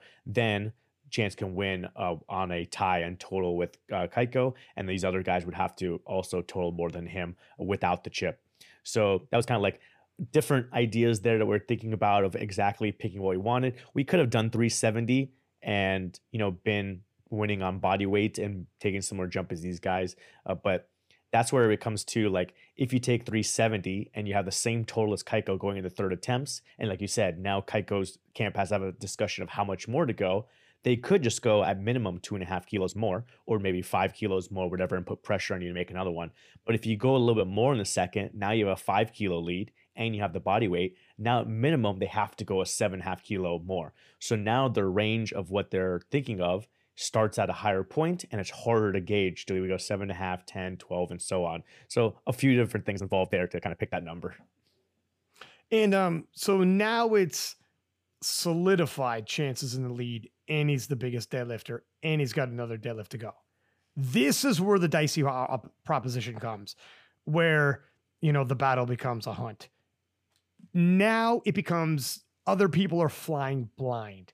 then, chance can win uh, on a tie and total with uh, Kaiko and these other guys would have to also total more than him without the chip so that was kind of like different ideas there that we're thinking about of exactly picking what we wanted we could have done 370 and you know been winning on body weight and taking some more jump as these guys uh, but that's where it comes to like if you take 370 and you have the same total as kaiko going into third attempts and like you said now kaiko's camp has to have a discussion of how much more to go they could just go at minimum two and a half kilos more or maybe five kilos more whatever and put pressure on you to make another one but if you go a little bit more in the second now you have a five kilo lead and you have the body weight now at minimum they have to go a seven and a half kilo more so now the range of what they're thinking of starts at a higher point and it's harder to gauge do so we go seven and a half ten twelve and so on so a few different things involved there to kind of pick that number and um, so now it's solidified chances in the lead and he's the biggest deadlifter and he's got another deadlift to go this is where the dicey proposition comes where you know the battle becomes a hunt now it becomes other people are flying blind